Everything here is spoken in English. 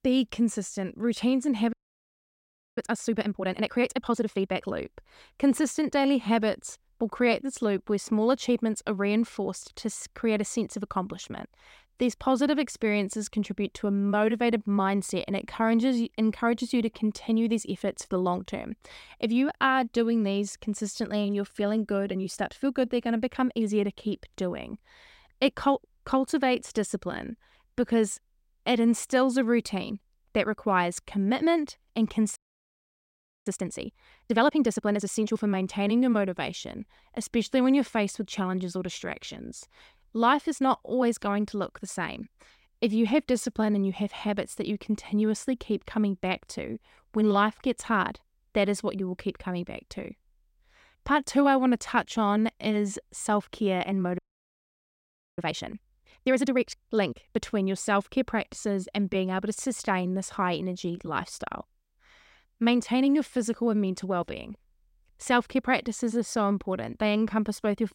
be consistent. Routines and habits are super important, and it creates a positive feedback loop. Consistent daily habits will create this loop where small achievements are reinforced to create a sense of accomplishment. These positive experiences contribute to a motivated mindset and it encourages you to continue these efforts for the long term. If you are doing these consistently and you're feeling good and you start to feel good, they're going to become easier to keep doing. It cultivates discipline because it instills a routine that requires commitment and consistency. Developing discipline is essential for maintaining your motivation, especially when you're faced with challenges or distractions. Life is not always going to look the same. If you have discipline and you have habits that you continuously keep coming back to, when life gets hard, that is what you will keep coming back to. Part two I want to touch on is self care and motivation. There is a direct link between your self care practices and being able to sustain this high energy lifestyle, maintaining your physical and mental well being. Self-care practices are so important. They encompass both your